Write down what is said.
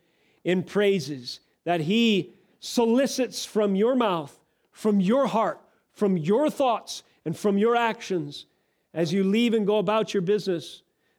in praises that he Solicits from your mouth, from your heart, from your thoughts, and from your actions. As you leave and go about your business